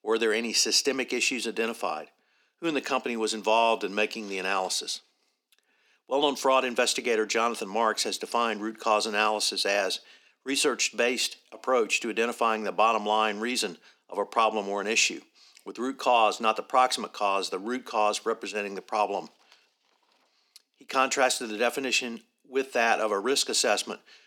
Were there any systemic issues identified? Who in the company was involved in making the analysis? Well known fraud investigator Jonathan Marks has defined root cause analysis as. Research based approach to identifying the bottom line reason of a problem or an issue, with root cause not the proximate cause, the root cause representing the problem. He contrasted the definition with that of a risk assessment,